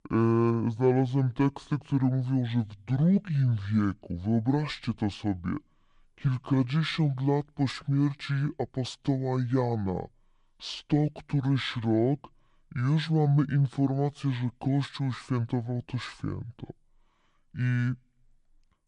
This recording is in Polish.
e, znalazłem teksty, które mówią, że w drugim wieku, wyobraźcie to sobie, kilkadziesiąt lat po śmierci apostoła Jana, sto któryś rok, i już mamy informację, że Kościół świętował to święto. I